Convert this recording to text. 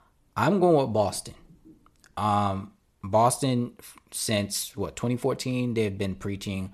I'm going with Boston. Um, Boston since what 2014, they've been preaching